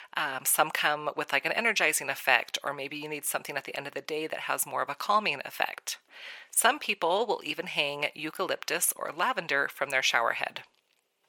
um, some come with like an energizing effect, or maybe you need something at the end of the day that has more of a calming effect. Some people will even hang eucalyptus or lavender from their shower head.